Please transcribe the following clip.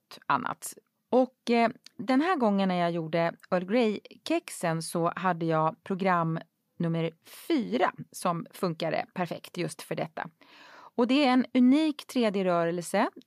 annat. Och eh, den här gången när jag gjorde Earl Grey-kexen så hade jag program nummer 4 som funkar perfekt just för detta. Och det är en unik 3D-rörelse